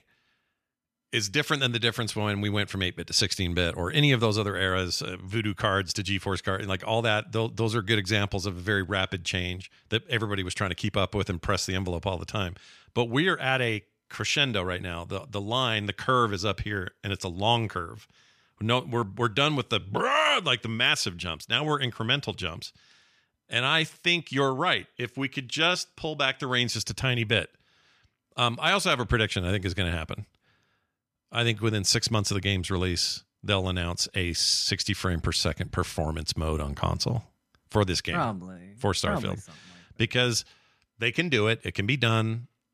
is different than the difference when we went from 8 bit to 16 bit or any of those other eras, uh, voodoo cards to GeForce cards and like all that, those are good examples of a very rapid change that everybody was trying to keep up with and press the envelope all the time. But we are at a crescendo right now. The the line, the curve is up here and it's a long curve. No, we're, we're done with the brrr, like the massive jumps. Now we're incremental jumps. And I think you're right. If we could just pull back the reins just a tiny bit. Um, I also have a prediction I think is going to happen. I think within six months of the game's release, they'll announce a 60 frame per second performance mode on console for this game. Probably. For Starfield. Probably like because they can do it, it can be done.